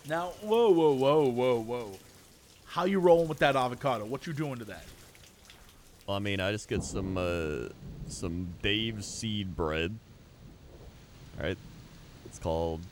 Now, whoa, whoa, whoa, whoa, whoa. How you rolling with that avocado? What you doing to that? Well, I mean, I just get some uh some Dave's seed bread. All right. It's called